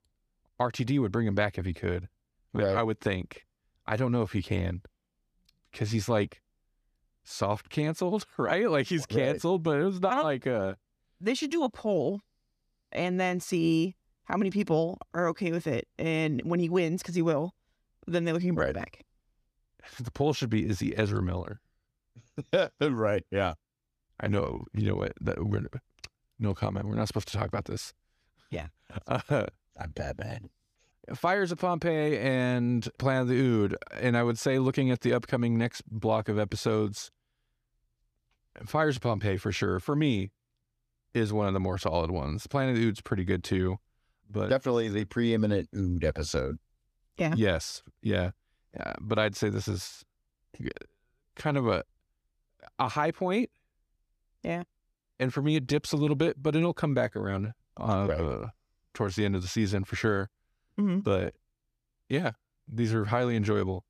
RTD would bring him back if he could, right. I, I would think. I don't know if he can because he's like. Soft canceled, right? Like he's canceled, right. but it was not like uh They should do a poll, and then see how many people are okay with it. And when he wins, because he will, then they will bring right back. the poll should be: Is he Ezra Miller? right? Yeah, I know. You know what? That we're, no comment. We're not supposed to talk about this. Yeah, I'm uh, bad man. Fires of Pompeii and Plan of the Ood. And I would say, looking at the upcoming next block of episodes fires of pompeii for sure for me is one of the more solid ones planet ood's pretty good too but definitely the preeminent ood episode yeah yes yeah, yeah. Uh, but i'd say this is kind of a, a high point yeah and for me it dips a little bit but it'll come back around uh, right. uh, towards the end of the season for sure mm-hmm. but yeah these are highly enjoyable